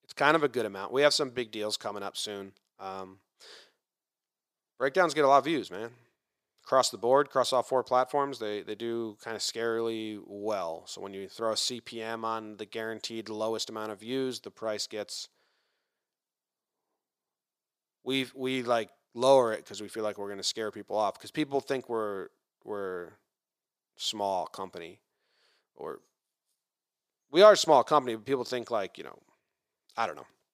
it's kind of a good amount we have some big deals coming up soon um, breakdowns get a lot of views man across the board, across all four platforms, they, they do kind of scarily well. So when you throw a CPM on the guaranteed lowest amount of views, the price gets we we like lower it because we feel like we're gonna scare people off. Because people think we're we're small company. Or we are a small company, but people think like, you know, I don't know.